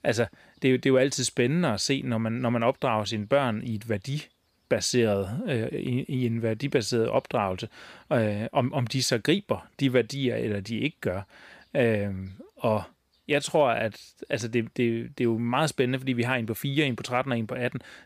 altså det er jo, det er jo altid spændende at se når man når man opdrager sine børn i et værdibaseret øh, i, i en værdibaseret opdragelse øh, om om de så griber de værdier eller de ikke gør. Øh, og jeg tror at altså det, det, det er jo meget spændende fordi vi har en på 4, en på 13 og en på 18,